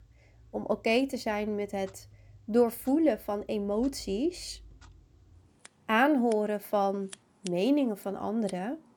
Om oké okay te zijn met het doorvoelen van emoties. Aanhoren van meningen van anderen